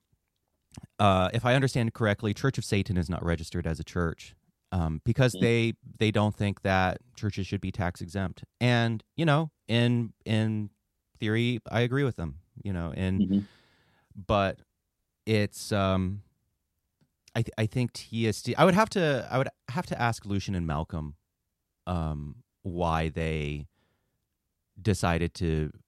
if I understand it correctly, Church of Satan is not registered as a church um, because yeah. they they don't think that churches should be tax exempt. And you know, in in theory, I agree with them. You know, in mm-hmm. but it's um I th- I think TSD... I would have to I would have to ask Lucian and Malcolm um why they decided to